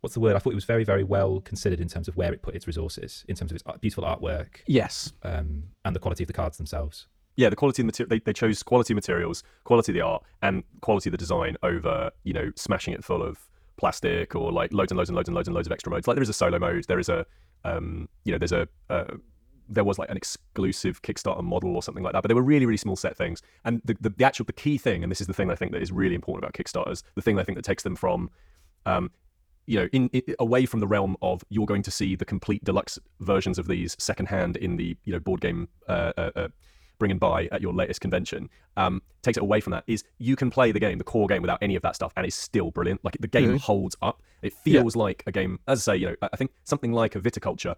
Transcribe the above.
What's the word? I thought it was very, very well considered in terms of where it put its resources, in terms of its art, beautiful artwork. Yes. Um, and the quality of the cards themselves. Yeah, the quality of the material. They they chose quality materials, quality of the art, and quality of the design over you know smashing it full of plastic or like loads and loads and loads and loads and loads of extra modes like there is a solo mode there is a um, you know there's a uh, there was like an exclusive kickstarter model or something like that but they were really really small set things and the, the the actual the key thing and this is the thing that I think that is really important about kickstarters the thing that I think that takes them from um you know, in, in, in, away from the realm of you're going to see the complete deluxe versions of these secondhand in the, you know, board game uh, uh, uh, bring and buy at your latest convention, um, takes it away from that is you can play the game, the core game without any of that stuff and it's still brilliant like the game really? holds up, it feels yeah. like a game, as i say, you know, i, I think something like a viticulture,